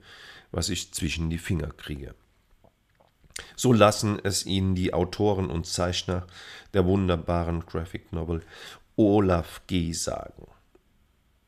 was ich zwischen die Finger kriege. So lassen es Ihnen die Autoren und Zeichner der wunderbaren Graphic Novel Olaf G. sagen.